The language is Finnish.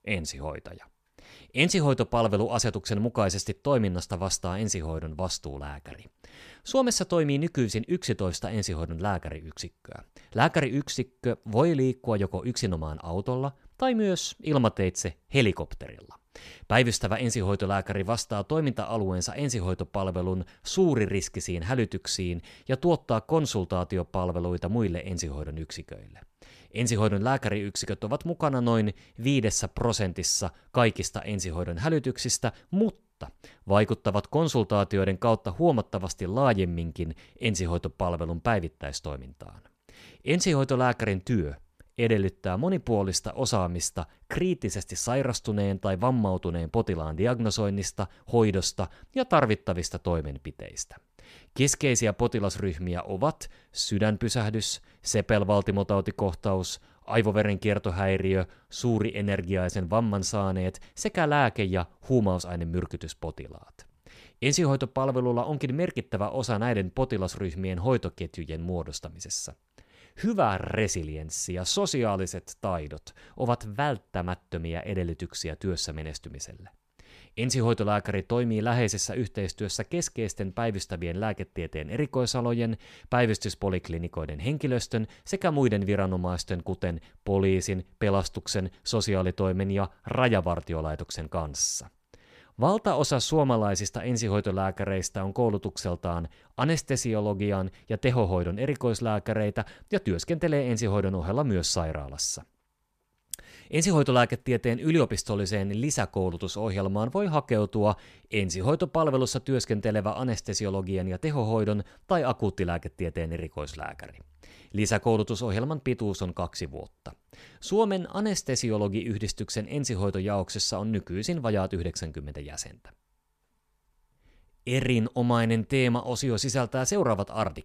ensihoitaja. Ensihoitopalveluasetuksen mukaisesti toiminnasta vastaa ensihoidon vastuulääkäri. Suomessa toimii nykyisin 11 ensihoidon lääkäriyksikköä. Lääkäriyksikkö voi liikkua joko yksinomaan autolla tai myös ilmateitse helikopterilla. Päivystävä ensihoitolääkäri vastaa toiminta-alueensa ensihoitopalvelun suuririskisiin hälytyksiin ja tuottaa konsultaatiopalveluita muille ensihoidon yksiköille. Ensihoidon lääkäriyksiköt ovat mukana noin 5 prosentissa kaikista ensihoidon hälytyksistä, mutta vaikuttavat konsultaatioiden kautta huomattavasti laajemminkin ensihoitopalvelun päivittäistoimintaan. Ensihoitolääkärin työ edellyttää monipuolista osaamista kriittisesti sairastuneen tai vammautuneen potilaan diagnosoinnista, hoidosta ja tarvittavista toimenpiteistä. Keskeisiä potilasryhmiä ovat sydänpysähdys, sepelvaltimotautikohtaus, aivoverenkiertohäiriö, suuri energiaisen vamman saaneet sekä lääke- ja huumausainemyrkytyspotilaat. Ensihoitopalvelulla onkin merkittävä osa näiden potilasryhmien hoitoketjujen muodostamisessa. Hyvä resilienssi ja sosiaaliset taidot ovat välttämättömiä edellytyksiä työssä menestymiselle. Ensihoitolääkäri toimii läheisessä yhteistyössä keskeisten päivystävien lääketieteen erikoisalojen, päivystyspoliklinikoiden henkilöstön sekä muiden viranomaisten kuten poliisin, pelastuksen, sosiaalitoimen ja rajavartiolaitoksen kanssa. Valtaosa suomalaisista ensihoitolääkäreistä on koulutukseltaan anestesiologian ja tehohoidon erikoislääkäreitä ja työskentelee ensihoidon ohella myös sairaalassa. Ensihoitolääketieteen yliopistolliseen lisäkoulutusohjelmaan voi hakeutua ensihoitopalvelussa työskentelevä anestesiologian ja tehohoidon tai akuuttilääketieteen erikoislääkäri. Lisäkoulutusohjelman pituus on kaksi vuotta. Suomen anestesiologiyhdistyksen ensihoitojauksessa on nykyisin vajaat 90 jäsentä. Erinomainen teema-osio sisältää seuraavat